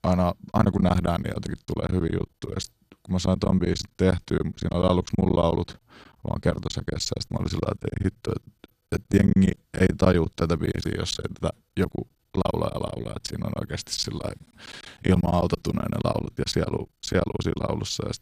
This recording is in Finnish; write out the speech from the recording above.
aina. Aina, kun nähdään, niin jotenkin tulee hyvin juttu. Ja sit kun mä sain ton biisit tehtyä, siinä oli aluksi mulla ollut vaan kertosäkeessä. Ja sit mä olin sillä että ei hitto, että jengi ei taju tätä biisiä, jos ei tätä joku laulaa ja laulaa, siinä on oikeasti sillä ilman autotuneen ne laulut ja sielu, sielu on siinä laulussa ja